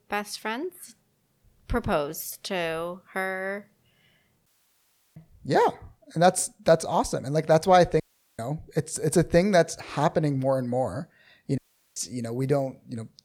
best friends proposed to her husband. Yeah, and that's that's awesome, and like that's why I think know, it's it's a thing that's happening more and more. You know, it's you know, we don't you know